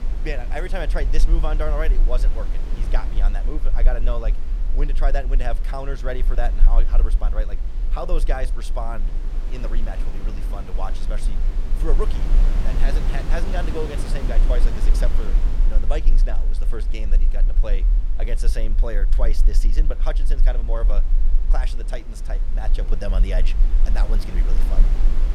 man, every time I tried this move on Darnell Wright, it wasn't working. He's got me on that move. I got to know like when to try that and when to have counters ready for that and how, how to respond, right? Like how those guys respond in the rematch will be really fun to watch, especially for a rookie that hasn't, ha- hasn't gotten to go against the same guy twice like this, except for, you know, in the Vikings now it was the first game that he's gotten to play against the same player twice this season. But Hutchinson's kind of more of a Clash of the Titans type matchup with them on the edge. And that one's going to be really fun.